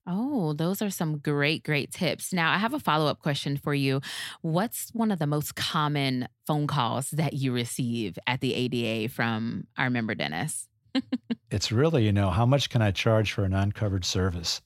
oh those are some great great tips now i have a follow-up question for you what's one of the most common phone calls that you receive at the ada from our member dennis it's really you know how much can i charge for a non-covered service